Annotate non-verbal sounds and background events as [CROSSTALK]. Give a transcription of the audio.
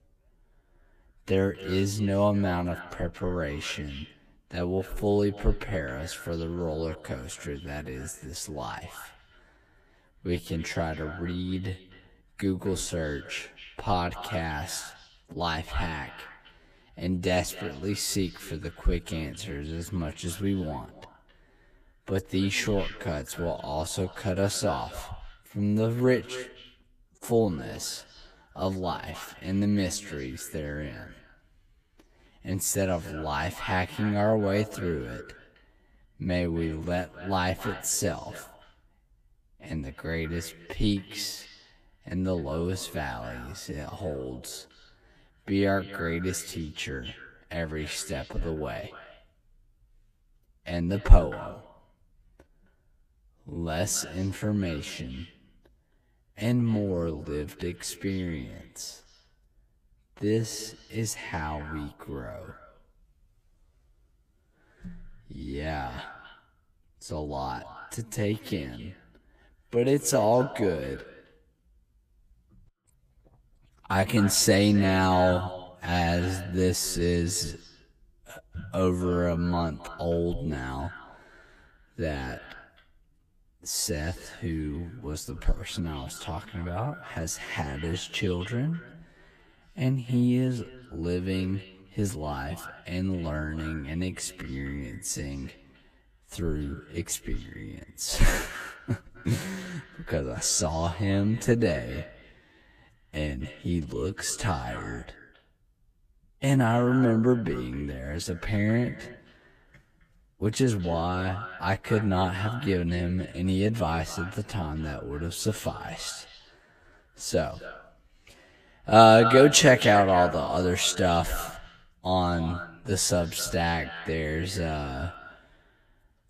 There is no amount of preparation. That will fully prepare us for the roller coaster that is this life. We can try to read, Google search, podcast, life hack, and desperately seek for the quick answers as much as we want. But these shortcuts will also cut us off from the rich fullness of life and the mysteries therein. Instead of life hacking our way through it, may we let life itself and the greatest peaks and the lowest valleys it holds be our greatest teacher every step of the way. And the poem, less information and more lived experience. This is how we grow. Yeah, it's a lot to take in, but it's all good. I can say now, as this is over a month old now, that Seth, who was the person I was talking about, has had his children and he is living his life and learning and experiencing. Through experience [LAUGHS] because I saw him today and he looks tired. And I remember being there as a parent, which is why I could not have given him any advice at the time that would have sufficed. So uh, go check out all the other stuff on the Substack. There's uh,